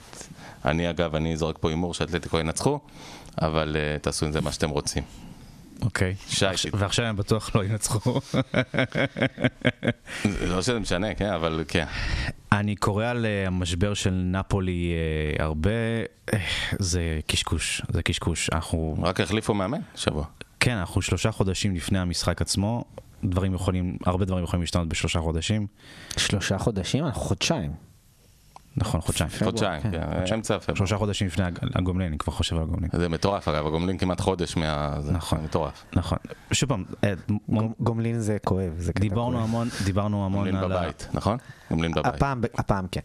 אני אגב, אני זורק פה הימור שאתלטיקו ינצחו. אבל uh, תעשו עם זה מה שאתם רוצים. אוקיי. ועכשיו הם בטוח לא ינצחו. לא שזה משנה, כן, אבל כן. אני קורא על uh, המשבר של נפולי uh, הרבה, uh, זה קשקוש, זה קשקוש. אנחנו... רק החליפו מהמא, שבוע. כן, אנחנו שלושה חודשים לפני המשחק עצמו. דברים יכולים, הרבה דברים יכולים להשתנות בשלושה חודשים. שלושה חודשים? אנחנו חודשיים. נכון, חודשיים. חודשיים, כן. חודשיים שלושה חודשים לפני הגומלין, אני כבר חושב על הגומלין. זה מטורף, אגב, הגומלין כמעט חודש מה... נכון. מטורף. נכון. שוב פעם, גומלין זה כואב. דיברנו המון, דיברנו המון על... גומלין בבית, נכון? גומלין בבית. הפעם, הפעם